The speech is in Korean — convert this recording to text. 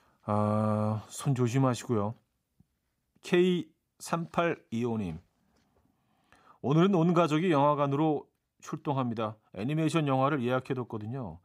아, 어, 손 조심하시고요. K382호 님. 오늘은 온 가족이 영화관으로 출동합니다. 애니메이션 영화를 예약해 뒀거든요.